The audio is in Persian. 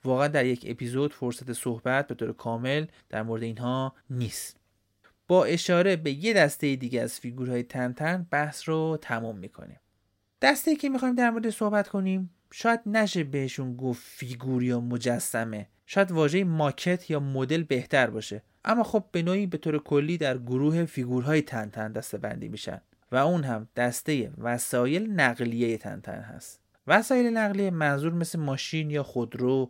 واقعا در یک اپیزود فرصت صحبت به طور کامل در مورد اینها نیست با اشاره به یه دسته دیگه از فیگورهای تنتن بحث رو تمام میکنیم دسته ای که میخوایم در مورد صحبت کنیم شاید نشه بهشون گفت فیگور یا مجسمه شاید واژه ماکت یا مدل بهتر باشه اما خب به نوعی به طور کلی در گروه فیگورهای تن تن دسته بندی میشن و اون هم دسته وسایل نقلیه تن تن هست. وسایل نقلیه منظور مثل ماشین یا خودرو،